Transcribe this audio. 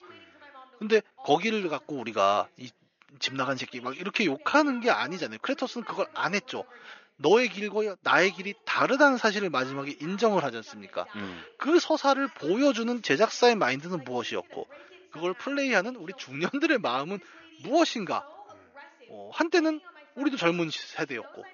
근데 거기를 갖고 우리가 이집 나간 새끼 막 이렇게 욕하는 게 아니잖아요. 크레토스는 그걸 안 했죠. 너의 길과 나의 길이 다르다는 사실을 마지막에 인정을 하지 않습니까? 음. 그 서사를 보여주는 제작사의 마인드는 무엇이었고, 그걸 플레이하는 우리 중년들의 마음은 무엇인가? 어, 한때는 우리도 젊은 세대였고,